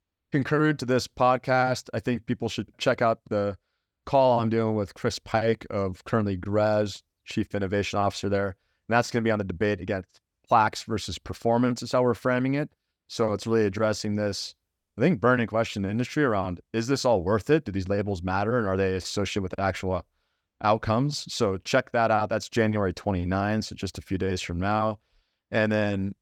concurred to this podcast, I think people should check out the call I'm doing with Chris Pike of currently GREZ, Chief Innovation Officer there. And that's going to be on the debate against plaques versus performance is how we're framing it. So it's really addressing this, I think, burning question in the industry around, is this all worth it? Do these labels matter? And are they associated with the actual outcomes? So check that out. That's January 29th, so just a few days from now. And then,